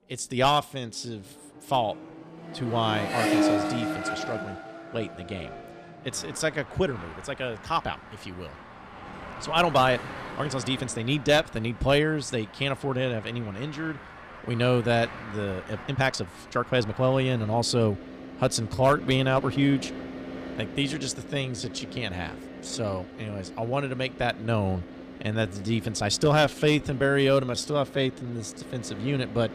it's the offensive fault to why Arkansas's defense was struggling late in the game. It's it's like a quitter move. It's like a cop out, if you will. So I don't buy it. Arkansas's defense, they need depth, they need players. They can't afford to have anyone injured. We know that the impacts of Jarquez McClellan and also Hudson Clark being out were huge. Like, these are just the things that you can't have. So, anyways, I wanted to make that known and that the defense, I still have faith in Barry Odom. I still have faith in this defensive unit, but